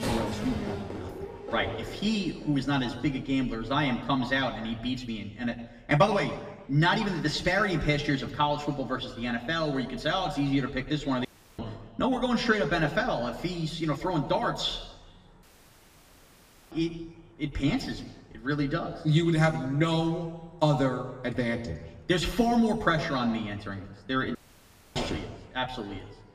or else you have nothing. Right. If he, who is not as big a gambler as I am, comes out and he beats me, and, and and by the way, not even the disparity in past years of college football versus the NFL, where you can say, oh, it's easier to pick this one or the one. No, we're going straight up NFL. If he's you know throwing darts it it pantses me. It really does. You would have no other advantage. There's far more pressure on me entering this. There question. is. Absolutely is.